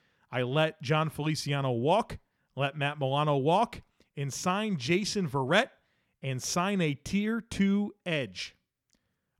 I let John Feliciano walk, let Matt Milano walk, and sign Jason Varette and sign a tier two edge.